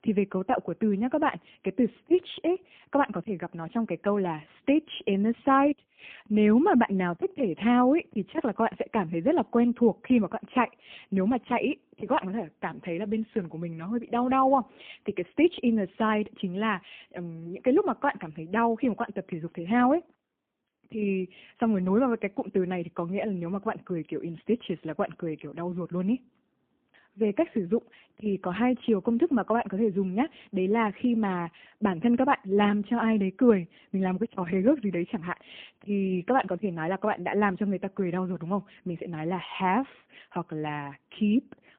thì về cấu tạo của từ nhá các bạn, cái từ stitch ấy, các bạn có thể gặp nó trong cái câu là stitch in the side. nếu mà bạn nào thích thể thao ấy thì chắc là các bạn sẽ cảm thấy rất là quen thuộc khi mà các bạn chạy. nếu mà chạy thì các bạn có thể cảm thấy là bên sườn của mình nó hơi bị đau đau không? thì cái stitch in the side chính là um, những cái lúc mà các bạn cảm thấy đau khi mà các bạn tập thể dục thể thao ấy. thì xong rồi nối vào với cái cụm từ này thì có nghĩa là nếu mà các bạn cười kiểu in stitches là các bạn cười kiểu đau ruột luôn ấy. Về cách sử dụng thì có hai chiều công thức mà các bạn có thể dùng nhé Đấy là khi mà bản thân các bạn làm cho ai đấy cười Mình làm một cái trò hề hước gì đấy chẳng hạn Thì các bạn có thể nói là các bạn đã làm cho người ta cười đau rồi đúng không? Mình sẽ nói là have hoặc là keep